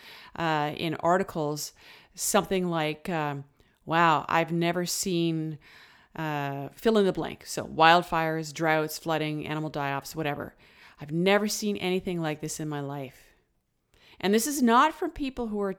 uh, in articles something like um, wow i've never seen uh, fill in the blank so wildfires droughts flooding animal die-offs whatever I've never seen anything like this in my life. And this is not from people who are